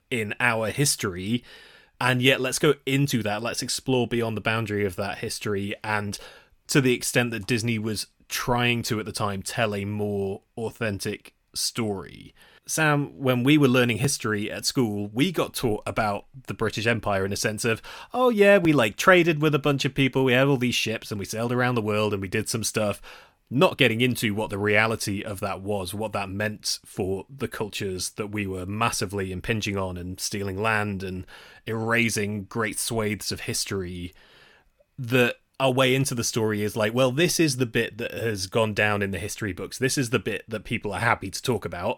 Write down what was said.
in our history and yet let's go into that let's explore beyond the boundary of that history and to the extent that disney was Trying to at the time tell a more authentic story. Sam, when we were learning history at school, we got taught about the British Empire in a sense of, oh yeah, we like traded with a bunch of people, we had all these ships, and we sailed around the world and we did some stuff. Not getting into what the reality of that was, what that meant for the cultures that we were massively impinging on, and stealing land and erasing great swathes of history that. Our way into the story is like, well, this is the bit that has gone down in the history books. This is the bit that people are happy to talk about.